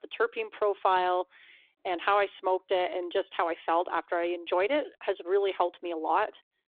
the terpene profile and how I smoked it and just how I felt after I enjoyed it has really helped me a lot